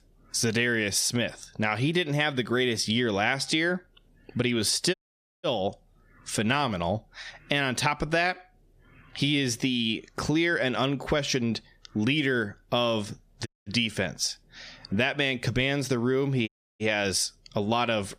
zadarius Smith. Now he didn't have the greatest year last year, but he was still phenomenal. And on top of that, he is the clear and unquestioned leader of the defense. That man commands the room. He has a lot of